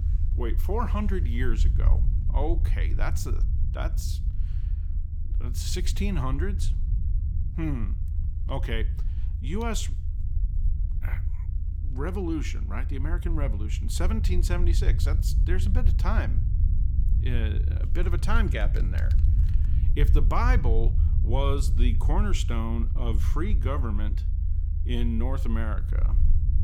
wait 400 years ago okay that's, a, that's, that's 1600s hmm okay u.s revolution right the american revolution 1776 that's there's a bit of time a bit of a time gap in there. If the Bible was the cornerstone of free government in North America,